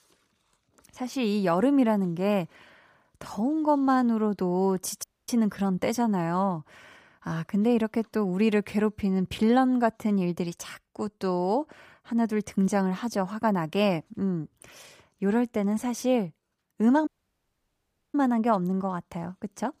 사실 이 여름이라는 게 더운 것만으로도 지치는 그런 때잖아요. 아, 근데 이렇게 또 우리를 괴롭히는 빌런 같은 일들이 자꾸 또 하나, 둘 등장을 하죠, 화가 나게. 음, 요럴 때는 사실 음악만 한게 없는 것 같아요. 그쵸?